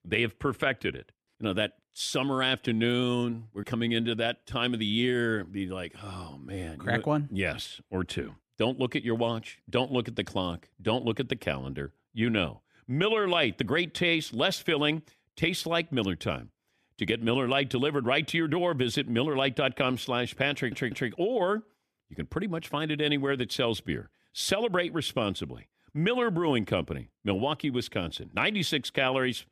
they have perfected it you know that summer afternoon we're coming into that time of the year be like oh man crack look, one yes or two don't look at your watch don't look at the clock don't look at the calendar you know miller light the great taste less filling tastes like miller time to get miller light delivered right to your door visit millerlight.com slash patrick or you can pretty much find it anywhere that sells beer celebrate responsibly miller brewing company milwaukee wisconsin 96 calories